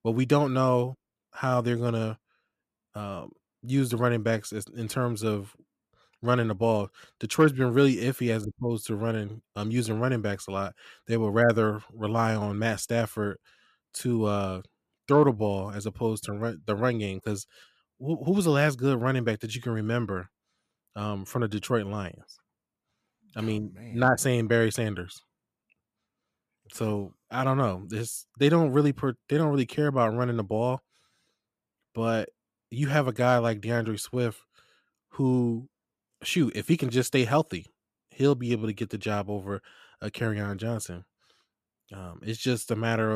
but we don't know how they're going to um, use the running backs as, in terms of. Running the ball, Detroit's been really iffy as opposed to running. i um, using running backs a lot. They would rather rely on Matt Stafford to uh throw the ball as opposed to run, the run game. Because wh- who was the last good running back that you can remember um from the Detroit Lions? I mean, oh, not saying Barry Sanders. So I don't know. This they don't really per- they don't really care about running the ball, but you have a guy like DeAndre Swift who. Shoot, if he can just stay healthy, he'll be able to get the job over a carry on Johnson. Um, it's just a matter